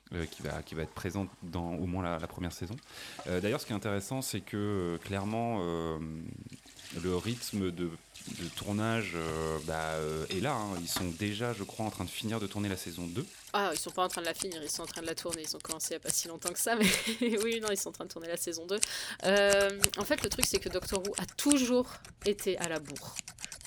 euh, qui va, qui va être présente dans au moins la, la première saison. Euh, d'ailleurs, ce qui est intéressant, c'est que clairement. Euh, le rythme de, de tournage euh, bah euh, est là. Hein. Ils sont déjà, je crois, en train de finir de tourner la saison 2. Ah, ils sont pas en train de la finir, ils sont en train de la tourner. Ils ont commencé à pas si longtemps que ça. Mais oui, non, ils sont en train de tourner la saison 2. Euh, en fait, le truc, c'est que Doctor Who a toujours été à la bourre.